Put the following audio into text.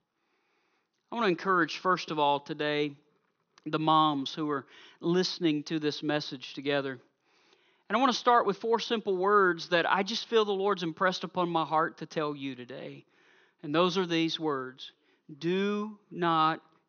I want to encourage, first of all, today, the moms who are listening to this message together. And I want to start with four simple words that I just feel the Lord's impressed upon my heart to tell you today. And those are these words Do not